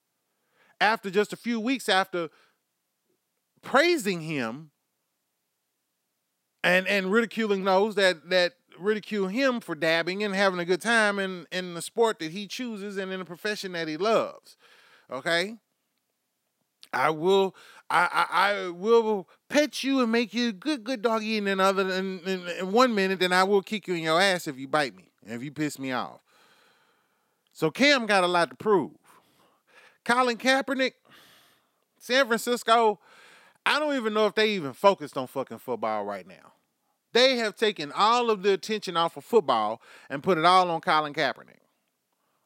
After just a few weeks after praising him and, and ridiculing those that, that, Ridicule him for dabbing and having a good time in in the sport that he chooses and in a profession that he loves. Okay, I will I I, I will pet you and make you a good good dog in another in in, in one minute, then I will kick you in your ass if you bite me and if you piss me off. So Cam got a lot to prove. Colin Kaepernick, San Francisco. I don't even know if they even focused on fucking football right now. They have taken all of the attention off of football and put it all on Colin Kaepernick.